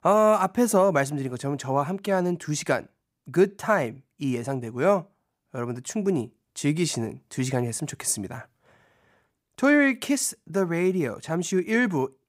어, 앞에서 말씀드린 것처럼 저와 함께하는 2시간 Good Time이 예상되고요 여러분들 충분히 즐기시는 2시간이었으면 좋겠습니다. t o y o r 더 Kiss The Radio. 잠시 후 1부,